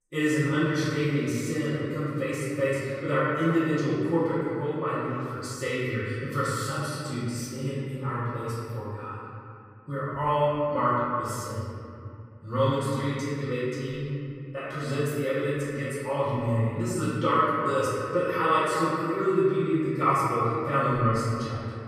It is an understanding sin that we come face to face with our individual corporate and worldwide need for a savior and for a substitute to stand in our place before God. We are all marked with sin in Romans 3:10 through eighteen that presents the evidence against all humanity. And this is a dark list, but it highlights so clearly the beauty of the gospel found in the rest of the chapter.